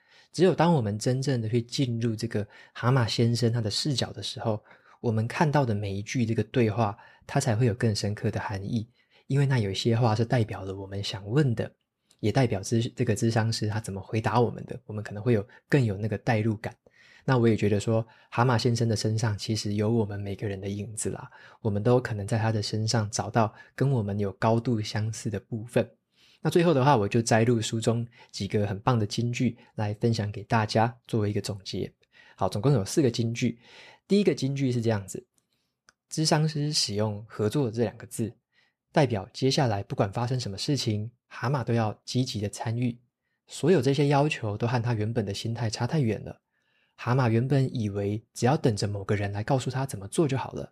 。只有当我们真正的去进入这个蛤蟆先生他的视角的时候，我们看到的每一句这个对话，它才会有更深刻的含义。因为那有一些话是代表了我们想问的，也代表智这个智商师他怎么回答我们的，我们可能会有更有那个代入感。那我也觉得说，蛤蟆先生的身上其实有我们每个人的影子啦，我们都可能在他的身上找到跟我们有高度相似的部分。那最后的话，我就摘录书中几个很棒的金句来分享给大家，作为一个总结。好，总共有四个金句。第一个金句是这样子：智商师使用“合作”这两个字，代表接下来不管发生什么事情，蛤蟆都要积极的参与。所有这些要求都和他原本的心态差太远了蛤蟆原本以为只要等着某个人来告诉他怎么做就好